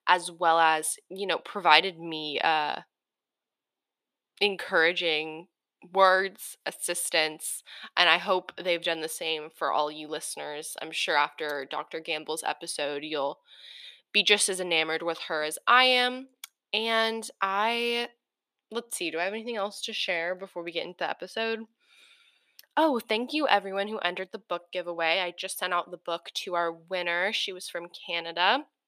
as well as you know provided me uh encouraging words assistance and i hope they've done the same for all you listeners i'm sure after dr gamble's episode you'll be just as enamored with her as i am and i let's see do i have anything else to share before we get into the episode oh thank you everyone who entered the book giveaway i just sent out the book to our winner she was from canada